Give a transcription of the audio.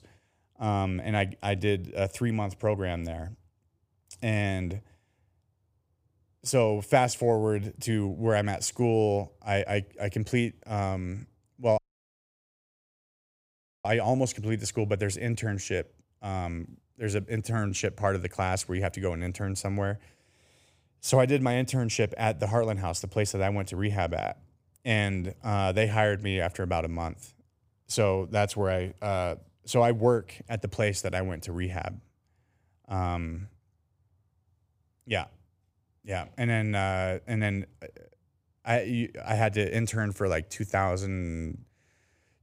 um, and I, I did a three month program there. And so, fast forward to where I'm at school. I I, I complete um, well. I almost complete the school, but there's internship. Um, there's an internship part of the class where you have to go and intern somewhere. So I did my internship at the Heartland House, the place that I went to rehab at, and uh, they hired me after about a month. So that's where I. Uh, so I work at the place that I went to rehab. Um. Yeah, yeah, and then uh, and then, I I had to intern for like two thousand.